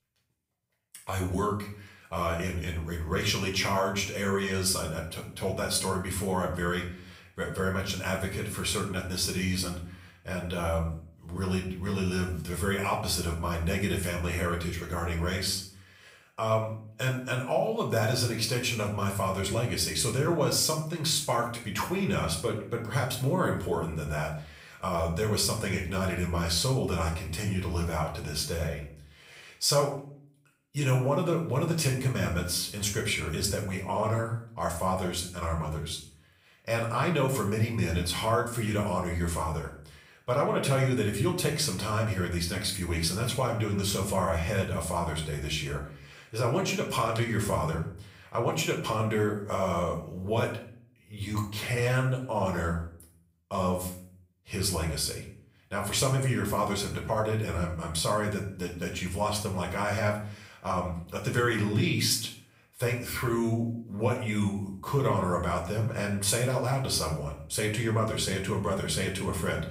I work. Uh, in, in in racially charged areas I, I t- told that story before I'm very very much an advocate for certain ethnicities and and um, really really live the very opposite of my negative family heritage regarding race um, and and all of that is an extension of my father's legacy so there was something sparked between us but but perhaps more important than that uh, there was something ignited in my soul that I continue to live out to this day so you know one of the one of the 10 commandments in scripture is that we honor our fathers and our mothers and i know for many men it's hard for you to honor your father but i want to tell you that if you'll take some time here in these next few weeks and that's why i'm doing this so far ahead of father's day this year is i want you to ponder your father i want you to ponder uh, what you can honor of his legacy now, for some of you, your fathers have departed, and I'm I'm sorry that that that you've lost them like I have. Um, at the very least, think through what you could honor about them and say it out loud to someone. Say it to your mother. Say it to a brother. Say it to a friend.